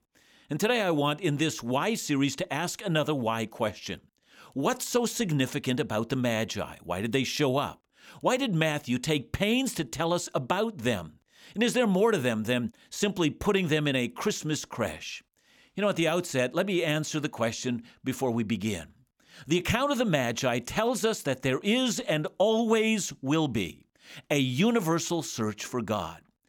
and today i want in this why series to ask another why question what's so significant about the magi why did they show up why did matthew take pains to tell us about them and is there more to them than simply putting them in a christmas crash you know at the outset let me answer the question before we begin the account of the magi tells us that there is and always will be a universal search for god.